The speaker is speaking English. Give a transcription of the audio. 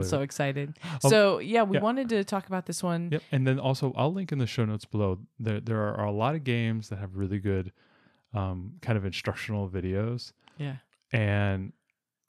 so, so excited. So, yeah, we yeah. wanted to talk about this one. Yep. And then also, I'll link in the show notes below. There, there are a lot of games that have really good um, kind of instructional videos. Yeah. And.